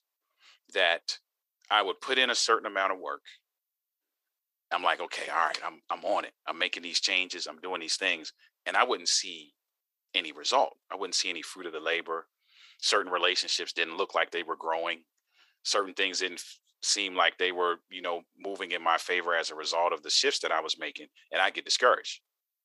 that I would put in a certain amount of work. I'm like, okay, all right, I'm I'm on it. I'm making these changes. I'm doing these things. And I wouldn't see any result. I wouldn't see any fruit of the labor. Certain relationships didn't look like they were growing. Certain things didn't seem like they were, you know, moving in my favor as a result of the shifts that I was making. And I get discouraged.